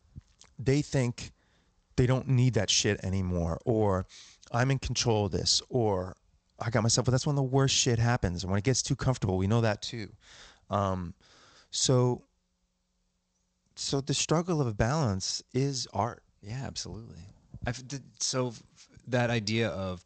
they think they don't need that shit anymore, or I'm in control of this, or I got myself well that's when the worst shit happens, and when it gets too comfortable, we know that too um, so so the struggle of a balance is art, yeah, absolutely i so that idea of